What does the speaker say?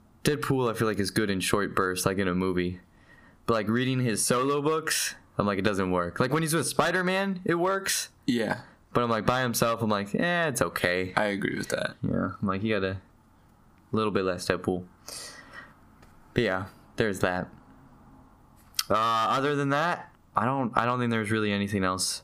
Deadpool. I feel like is good in short bursts, like in a movie. But like reading his solo books, I'm like it doesn't work. Like when he's with Spider Man, it works. Yeah. But I'm like by himself. I'm like, eh, it's okay. I agree with that. Yeah. I'm like you gotta, a little bit less Deadpool. But, yeah. There's that. Uh, other than that, I don't. I don't think there's really anything else